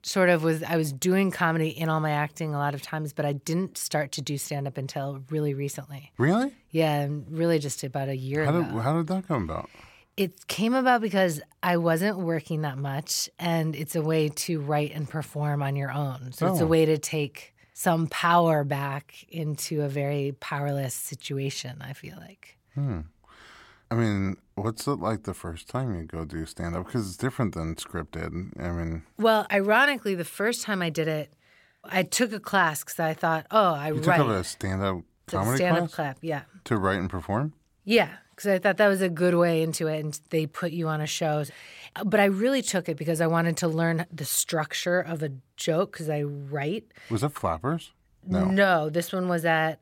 sort of was. I was doing comedy in all my acting a lot of times, but I didn't start to do stand up until really recently. Really? Yeah, really just about a year how ago. Did, how did that come about? It came about because I wasn't working that much and it's a way to write and perform on your own. So oh. it's a way to take. Some power back into a very powerless situation. I feel like. Hmm. I mean, what's it like the first time you go do stand up? Because it's different than scripted. I mean. Well, ironically, the first time I did it, I took a class because I thought, oh, I. You write. took a stand up comedy a class. Clap. Yeah. To write and perform. Yeah because i thought that was a good way into it and they put you on a show but i really took it because i wanted to learn the structure of a joke because i write was it flappers no no this one was at